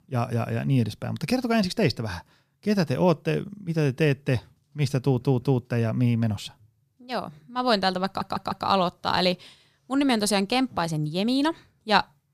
ja, ja, ja niin edespäin. Mutta kertokaa ensiksi teistä vähän. Ketä te ootte, mitä te teette, mistä tuutte ja mihin menossa? Joo, mä voin täältä vaikka aloittaa. Eli mun nimi on tosiaan Kemppaisen Jemiina ja